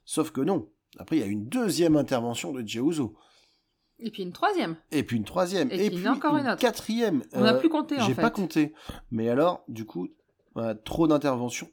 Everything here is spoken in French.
Sauf que non, après il y a une deuxième intervention de Uso. Et puis une troisième. Et puis une troisième. Et, et y puis y encore une autre. Quatrième. On n'a euh, plus compté, en j'ai fait. pas compté. Mais alors, du coup, euh, trop d'interventions